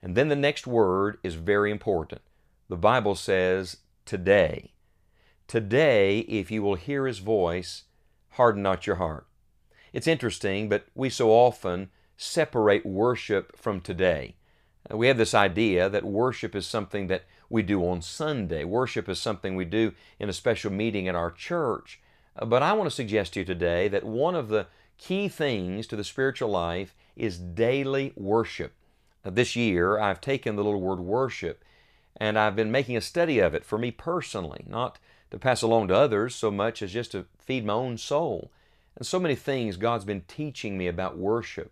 And then the next word is very important. The Bible says, Today. Today, if you will hear His voice, harden not your heart. It's interesting, but we so often separate worship from today. We have this idea that worship is something that we do on Sunday, worship is something we do in a special meeting at our church. But I want to suggest to you today that one of the Key things to the spiritual life is daily worship. Now, this year I've taken the little word worship and I've been making a study of it for me personally, not to pass along to others so much as just to feed my own soul. And so many things God's been teaching me about